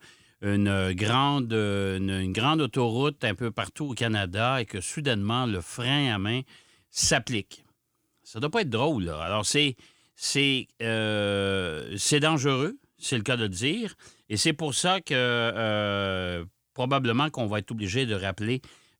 une, grande, euh, une, une grande autoroute un peu partout au Canada et que, soudainement, le frein à main s'applique. Ça doit pas être drôle. Là. Alors, c'est, c'est, euh, c'est dangereux, c'est le cas de le dire. Et c'est pour ça que euh, probablement qu'on va être obligé de rappeler